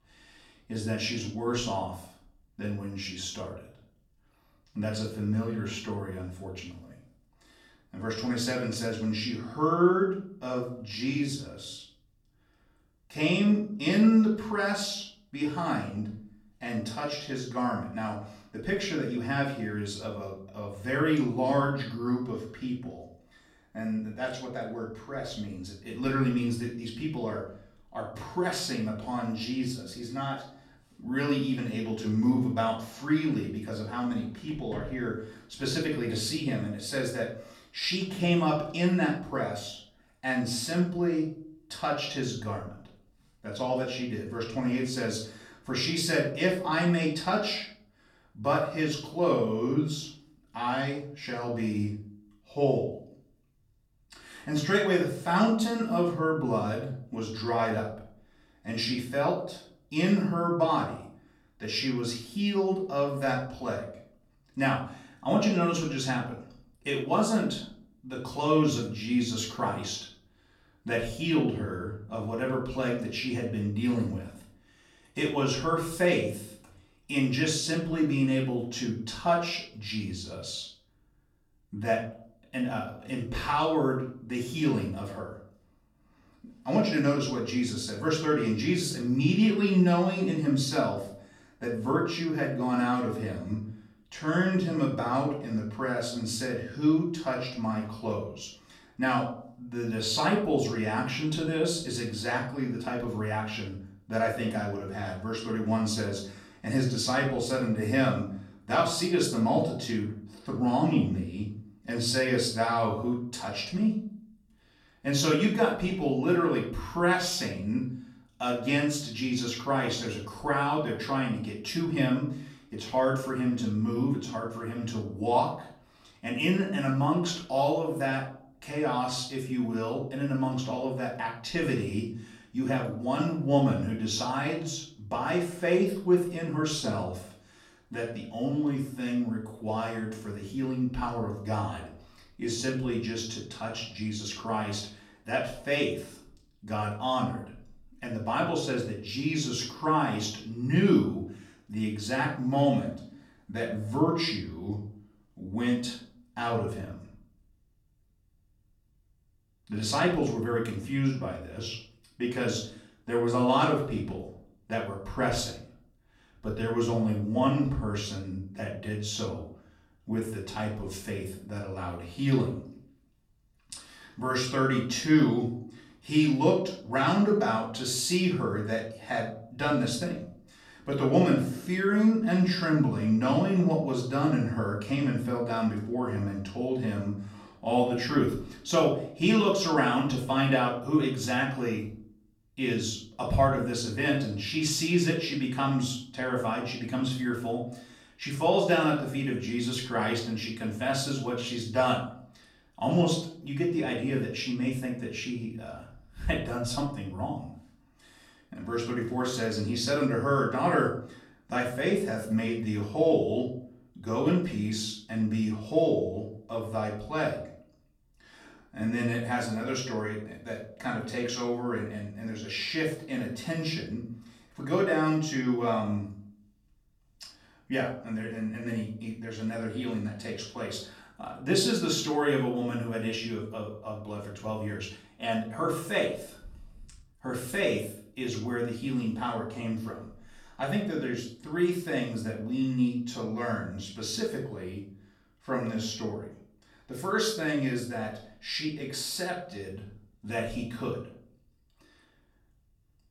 is that she's worse off than when she started. And that's a familiar story, unfortunately. And verse 27 says, when she heard of Jesus, came in the press. Behind and touched his garment. Now, the picture that you have here is of a, a very large group of people, and that's what that word press means. It literally means that these people are, are pressing upon Jesus. He's not really even able to move about freely because of how many people are here specifically to see him. And it says that she came up in that press and simply touched his garment. That's all that she did. Verse 28 says, For she said, If I may touch but his clothes, I shall be whole. And straightway the fountain of her blood was dried up, and she felt in her body that she was healed of that plague. Now, I want you to notice what just happened. It wasn't the clothes of Jesus Christ. That healed her of whatever plague that she had been dealing with. It was her faith in just simply being able to touch Jesus that empowered the healing of her. I want you to notice what Jesus said. Verse 30, and Jesus immediately knowing in himself that virtue had gone out of him, turned him about in the press and said, Who touched my clothes? Now, the disciples' reaction to this is exactly the type of reaction that I think I would have had. Verse 31 says, And his disciples said unto him, Thou seest the multitude thronging thee, and sayest thou, Who touched me? And so you've got people literally pressing against Jesus Christ. There's a crowd, they're trying to get to him. It's hard for him to move, it's hard for him to walk. And in and amongst all of that, Chaos, if you will, and in amongst all of that activity, you have one woman who decides by faith within herself that the only thing required for the healing power of God is simply just to touch Jesus Christ. That faith God honored. And the Bible says that Jesus Christ knew the exact moment that virtue went out of him. The disciples were very confused by this because there was a lot of people that were pressing, but there was only one person that did so with the type of faith that allowed healing. Verse 32 He looked round about to see her that had done this thing. But the woman, fearing and trembling, knowing what was done in her, came and fell down before him and told him, all the truth. So he looks around to find out who exactly is a part of this event, and she sees it. She becomes terrified. She becomes fearful. She falls down at the feet of Jesus Christ and she confesses what she's done. Almost, you get the idea that she may think that she uh, had done something wrong. And verse 34 says, And he said unto her, Daughter, thy faith hath made thee whole. Go in peace and be whole of thy plague. and then it has another story that kind of takes over and, and, and there's a shift in attention. if we go down to, um, yeah, and, there, and, and then he, he, there's another healing that takes place. Uh, this is the story of a woman who had issue of, of, of blood for 12 years and her faith. her faith is where the healing power came from. i think that there's three things that we need to learn specifically from this story. The first thing is that she accepted that he could.